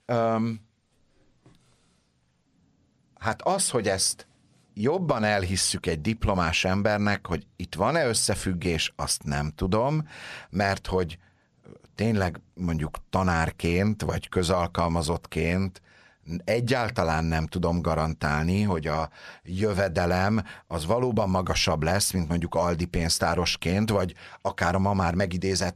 hát az, hogy ezt jobban elhisszük egy diplomás embernek, hogy itt van-e összefüggés, azt nem tudom, mert hogy tényleg mondjuk tanárként vagy közalkalmazottként Egyáltalán nem tudom garantálni, hogy a jövedelem az valóban magasabb lesz, mint mondjuk Aldi pénztárosként, vagy akár a ma már